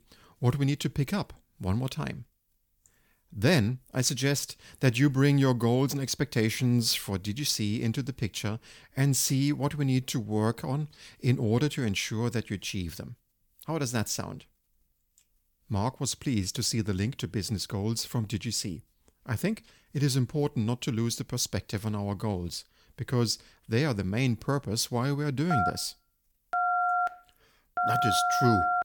what we need to pick up one more time. Then I suggest that you bring your goals and expectations for DGC into the picture and see what we need to work on in order to ensure that you achieve them. How does that sound? Mark was pleased to see the link to business goals from DGC. I think it is important not to lose the perspective on our goals, because they are the main purpose why we are doing this. That is true,